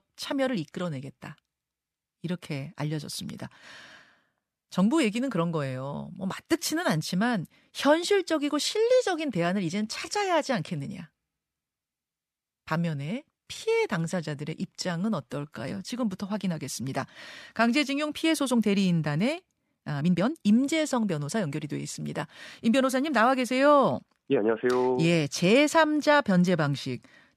참여를 이끌어내겠다. 이렇게 알려졌습니다. 정부 얘기는 그런 거예요. 뭐, 마뜩치는 않지만 현실적이고 실리적인 대안을 이젠 찾아야 하지 않겠느냐. 반면에 피해 당사자들의 입장은 어떨까요? 지금부터 확인하겠습니다. 강제징용 피해 소송 대리인단의 아, 민변 임재성 변호사 연결이 되어 있습니다. 임 변호사님 나와 계세요. 예 안녕하세요. 예제3자 변제 방식